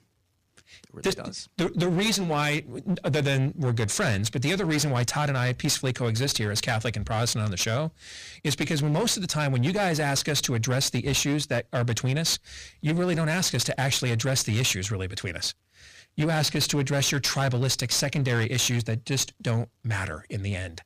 really the, does. The, the reason why, other than we're good friends, but the other reason why Todd and I peacefully coexist here as Catholic and Protestant on the show is because when most of the time when you guys ask us to address the issues that are between us, you really don't ask us to actually address the issues really between us. You ask us to address your tribalistic secondary issues that just don't matter in the end.